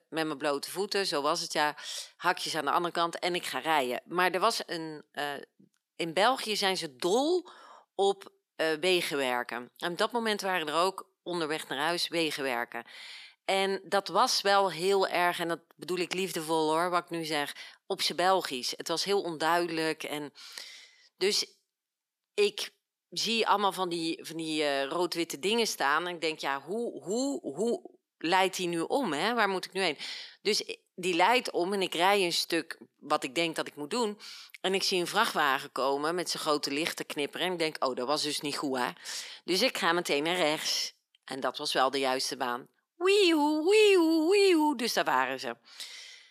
met mijn blote voeten. Zo was het ja. Hakjes aan de andere kant en ik ga rijden. Maar er was een. Uh, in België zijn ze dol op uh, wegenwerken. En op dat moment waren er ook onderweg naar huis wegenwerken. En dat was wel heel erg, en dat bedoel ik liefdevol hoor, wat ik nu zeg, op zijn Belgisch. Het was heel onduidelijk. En dus ik zie allemaal van die, van die uh, rood-witte dingen staan. En ik denk, ja, hoe, hoe, hoe leidt die nu om? Hè? Waar moet ik nu heen? Dus die leidt om, en ik rij een stuk wat ik denk dat ik moet doen. En ik zie een vrachtwagen komen met zijn grote lichten knipperen. En ik denk, oh, dat was dus niet goed. hè. Dus ik ga meteen naar rechts. En dat was wel de juiste baan. Weehoe, weehoe, weehoe. Dus daar waren ze.